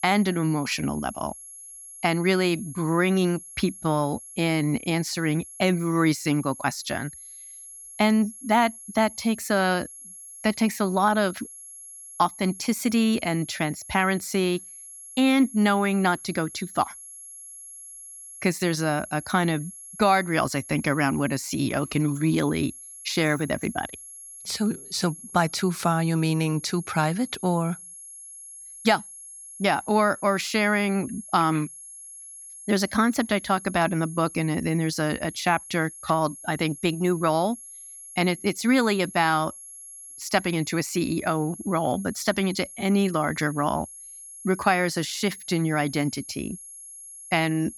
and an emotional level and really bringing people in answering every single question and that that takes a that takes a lot of authenticity and transparency and knowing not to go too far because there's a, a kind of guardrails i think around what a ceo can really share with everybody so so by too far you're meaning too private or yeah yeah or or sharing um, there's a concept i talk about in the book and then there's a, a chapter called i think big new role and it, it's really about stepping into a ceo role but stepping into any larger role requires a shift in your identity and